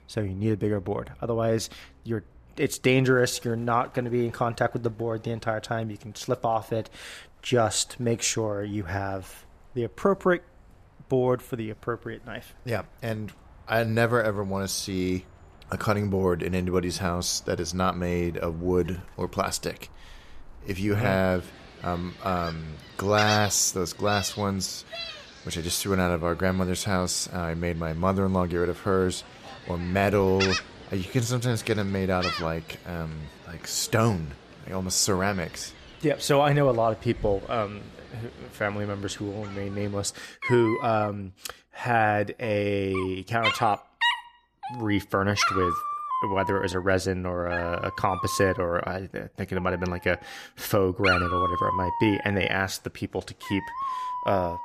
So, you need a bigger board. Otherwise, you're it's dangerous. You're not going to be in contact with the board the entire time. You can slip off it. Just make sure you have the appropriate board for the appropriate knife. Yeah. And I never, ever want to see a cutting board in anybody's house that is not made of wood or plastic. If you yeah. have um, um, glass, those glass ones, which I just threw out of our grandmother's house, I made my mother in law get rid of hers, or metal. You can sometimes get them made out of like um, like stone, like almost ceramics. Yep. Yeah, so I know a lot of people, um, who, family members who will remain nameless, who um, had a countertop refurnished with whether it was a resin or a, a composite, or I, I think it might have been like a faux granite or whatever it might be, and they asked the people to keep. Uh,